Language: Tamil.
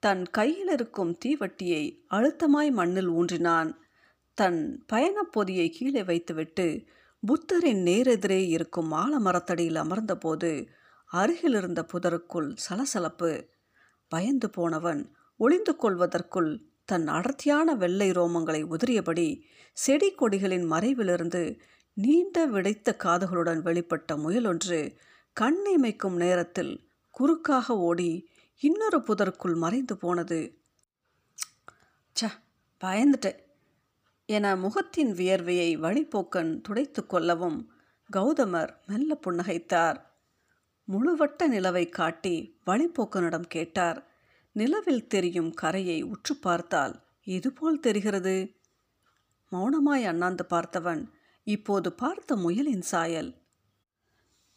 தன் கையில் இருக்கும் தீவட்டியை அழுத்தமாய் மண்ணில் ஊன்றினான் தன் பயணப் பொதியை கீழே வைத்துவிட்டு புத்தரின் நேரெதிரே இருக்கும் ஆலமரத்தடியில் அமர்ந்தபோது அருகிலிருந்த புதருக்குள் சலசலப்பு பயந்து போனவன் ஒளிந்து கொள்வதற்குள் தன் அடர்த்தியான வெள்ளை ரோமங்களை உதிரியபடி செடி கொடிகளின் மறைவிலிருந்து நீண்ட விடைத்த காதுகளுடன் வெளிப்பட்ட முயலொன்று மைக்கும் நேரத்தில் குறுக்காக ஓடி இன்னொரு புதற்குள் மறைந்து போனது ச பயந்துட்ட என முகத்தின் வியர்வையை வழிப்போக்கன் துடைத்து கொள்ளவும் கௌதமர் மெல்ல புன்னகைத்தார் முழுவட்ட நிலவை காட்டி வழிப்போக்கனிடம் கேட்டார் நிலவில் தெரியும் கரையை உற்று பார்த்தால் எதுபோல் தெரிகிறது மௌனமாய் அண்ணாந்து பார்த்தவன் இப்போது பார்த்த முயலின் சாயல்